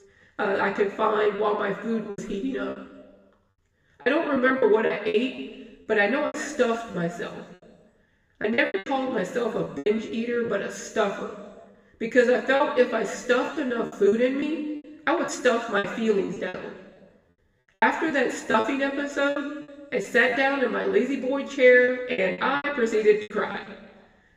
uh, I could find while my food was heating up. I don't remember what I ate but i know i stuffed myself i never called myself a binge eater but a stuffer because i felt if i stuffed enough food in me i would stuff my feelings down after that stuffing episode i sat down in my lazy boy chair and i proceeded to cry